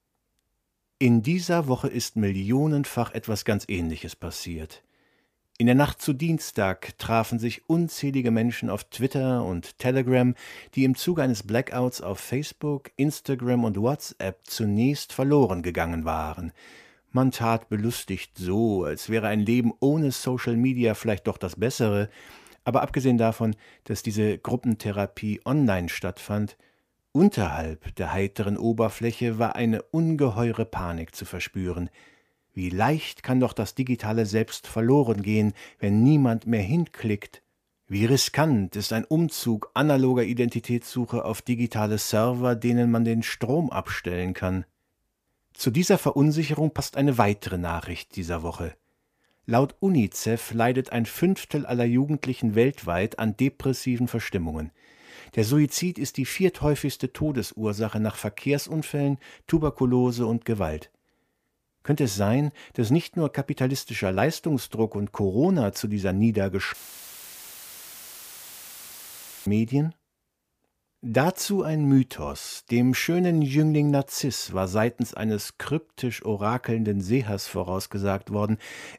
In dieser Woche ist millionenfach etwas ganz Ähnliches passiert. In der Nacht zu Dienstag trafen sich unzählige Menschen auf Twitter und Telegram, die im Zuge eines Blackouts auf Facebook, Instagram und WhatsApp zunächst verloren gegangen waren. Man tat belustigt so, als wäre ein Leben ohne Social Media vielleicht doch das Bessere, aber abgesehen davon, dass diese Gruppentherapie online stattfand, unterhalb der heiteren Oberfläche war eine ungeheure Panik zu verspüren. Wie leicht kann doch das digitale Selbst verloren gehen, wenn niemand mehr hinklickt? Wie riskant ist ein Umzug analoger Identitätssuche auf digitale Server, denen man den Strom abstellen kann? Zu dieser Verunsicherung passt eine weitere Nachricht dieser Woche. Laut UNICEF leidet ein Fünftel aller Jugendlichen weltweit an depressiven Verstimmungen. Der Suizid ist die vierthäufigste Todesursache nach Verkehrsunfällen, Tuberkulose und Gewalt. Könnte es sein, dass nicht nur kapitalistischer Leistungsdruck und Corona zu dieser Niedergeschlagenheit Medien? Dazu ein Mythos. Dem schönen Jüngling Narziss war seitens eines kryptisch orakelnden Sehers vorausgesagt worden,